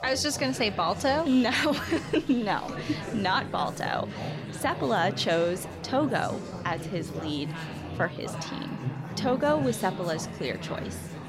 I was just going to say Balto? No, no, not Balto. Sepala chose Togo as his lead for his team. Togo was Sepala's clear choice.